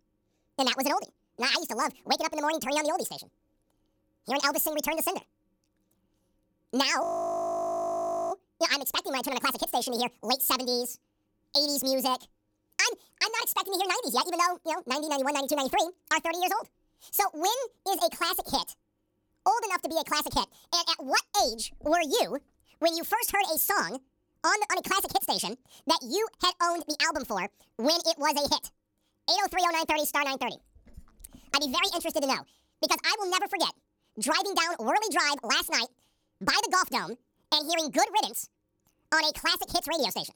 And that was an oldie. And I I used to love waking up in the morning turning on the oldie station. Hearing Elvis sing Return to Cinder. Now, you know, I'm expecting when I turn on a classic hit station to hear late 70s, 80s music. I'm I'm not expecting to hear 90s yet, even though, you know, 90, 91, 92, 93 are 30 years old. So when is a classic hit old enough to be a classic hit? And at what age were you? When you first heard a song on the on a classic hit station that you had owned the album for when it was a hit, eight oh three oh nine thirty star nine thirty. I'd be very interested to know because I will never forget driving down Whirly Drive last night by the golf dome and hearing good riddance on a classic hits radio station